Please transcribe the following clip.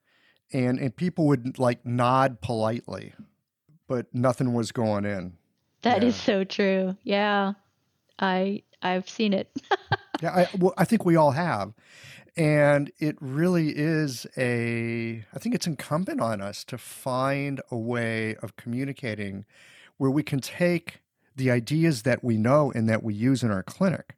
and, and people would like nod politely but nothing was going in. that yeah. is so true yeah i i've seen it yeah i well, i think we all have and it really is a i think it's incumbent on us to find a way of communicating where we can take the ideas that we know and that we use in our clinic,